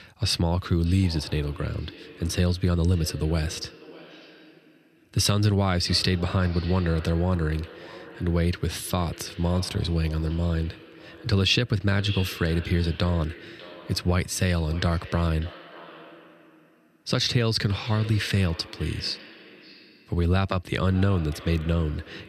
a small crew leaves its natal ground and sails beyond the limits of the west. The sons and wives who stayed behind would wonder at their wandering and wait with thoughts of monsters weighing on their mind until a ship with magical freight appears at dawn, its white sail on dark brine. Such tales can hardly fail to please. For we lap up the unknown that's made known,